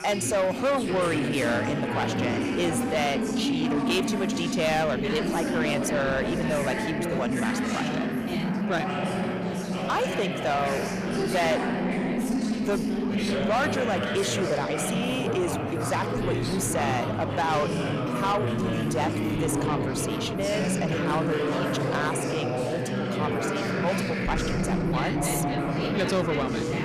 And so her worry here in the question is that she either gave too much detail or he didn't like her answer, even though like he was the one who asked the question. Right. I think though that the larger like issue that I see is exactly what you said about how in depth this conversation is and how they're each asking multiple converse- multiple questions at once. That's yeah, overwhelming.